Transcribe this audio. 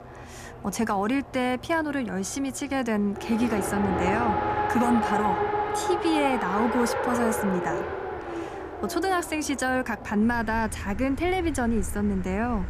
제가 어릴 때 피아노를 열심히 치게 된 계기가 있었는데요 그건 바로 TV에 나오고 싶어서였습니다 초등학생 시절 각 반마다 작은 텔레비전이 있었는데요